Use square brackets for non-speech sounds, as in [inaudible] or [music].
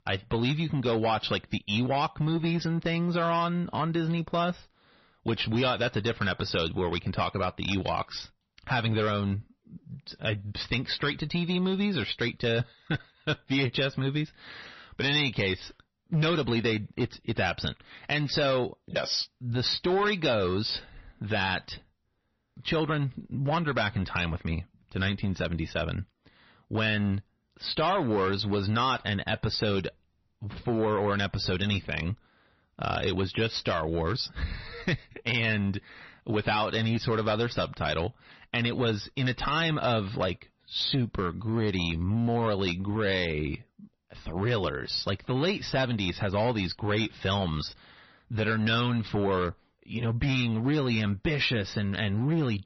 I believe you can go watch like the Ewok movies and things are on on Disney Plus, which we are, that's a different episode where we can talk about the Ewoks having their own. I think straight to TV movies or straight to [laughs] VHS movies, but in any case, notably they it's it's absent. And so yes, the story goes that children wander back in time with me. To 1977, when Star Wars was not an episode four or an episode anything, uh, it was just Star Wars, [laughs] and without any sort of other subtitle. And it was in a time of like super gritty, morally gray thrillers. Like the late 70s has all these great films that are known for. You know, being really ambitious and and really